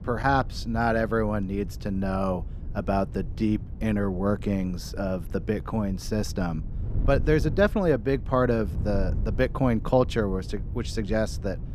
perhaps not everyone needs to know about the deep inner workings of the bitcoin system. but there's a, definitely a big part of the, the bitcoin culture which suggests that